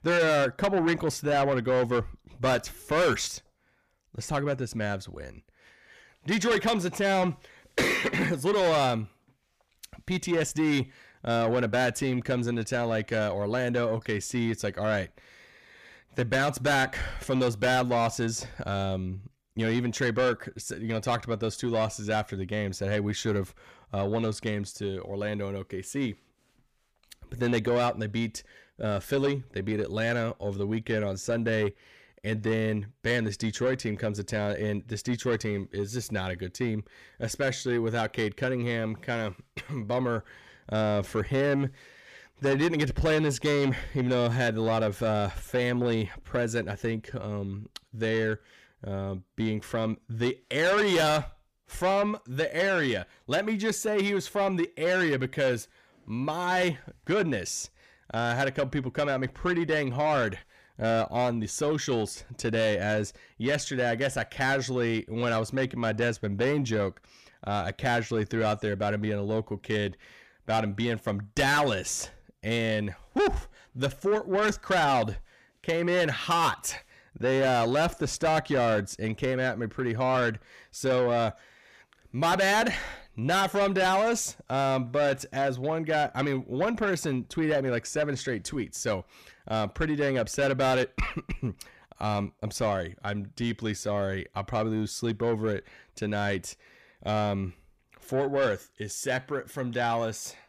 there are a couple wrinkles to that I want to go over, but first, let's talk about this Mavs win. Detroit comes to town his little um, PTSD uh, when a bad team comes into town like uh, Orlando, OKC, it's like, all right, they bounce back from those bad losses. Um, you know, even Trey Burke, you know, talked about those two losses after the game. Said, hey, we should have uh, won those games to Orlando and OKC. But then they go out and they beat uh, Philly. They beat Atlanta over the weekend on Sunday, and then ban, this Detroit team comes to town, and this Detroit team is just not a good team, especially without Cade Cunningham. Kind of bummer. Uh, for him, they didn't get to play in this game, even though I had a lot of uh family present, I think. Um, there, uh, being from the area, from the area, let me just say he was from the area because my goodness, uh, I had a couple people come at me pretty dang hard uh, on the socials today. As yesterday, I guess I casually, when I was making my Desmond Bain joke, uh, I casually threw out there about him being a local kid. About him being from Dallas and whew, the Fort Worth crowd came in hot. They uh, left the stockyards and came at me pretty hard. So, uh, my bad, not from Dallas. Um, but as one guy, I mean, one person tweeted at me like seven straight tweets. So, uh, pretty dang upset about it. um, I'm sorry. I'm deeply sorry. I'll probably lose sleep over it tonight. Um, Fort Worth is separate from Dallas.